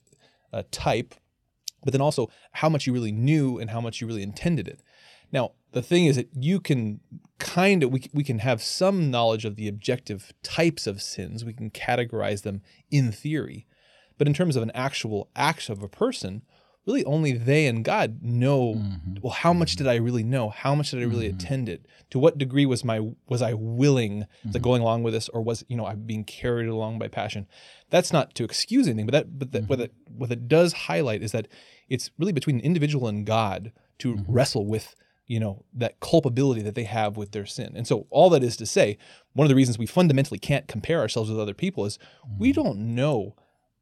uh, type but then also how much you really knew and how much you really intended it now the thing is that you can kind of we, we can have some knowledge of the objective types of sins. We can categorize them in theory. But in terms of an actual act of a person, really only they and God know, mm-hmm. well, how mm-hmm. much did I really know? How much did I mm-hmm. really attend it? To what degree was my, was I willing? Mm-hmm. I going along with this? or was you know I being carried along by passion? That's not to excuse anything, but that, but that mm-hmm. what it that, what that does highlight is that it's really between an individual and God. To mm-hmm. wrestle with, you know, that culpability that they have with their sin, and so all that is to say, one of the reasons we fundamentally can't compare ourselves with other people is we don't know what